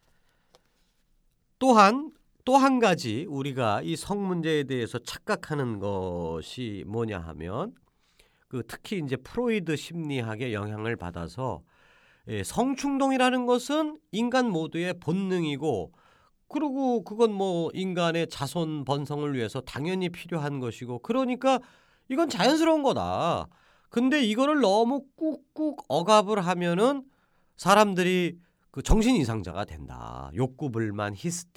또한 또한 가지 우리가 이성 문제에 대해서 착각하는 것이 뭐냐 하면, 그 특히 이제 프로이드 심리학에 영향을 받아서. 예, 성충동이라는 것은 인간 모두의 본능이고, 그리고 그건 뭐 인간의 자손 번성을 위해서 당연히 필요한 것이고, 그러니까 이건 자연스러운 거다. 근데 이거를 너무 꾹꾹 억압을 하면은 사람들이 그 정신 이상자가 된다. 욕구 불만,